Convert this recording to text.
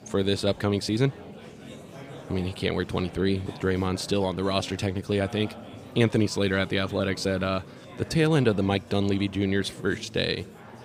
for this upcoming season. I mean, he can't wear 23 with Draymond still on the roster, technically. I think Anthony Slater at the Athletic said uh, the tail end of the Mike Dunleavy Jr.'s first day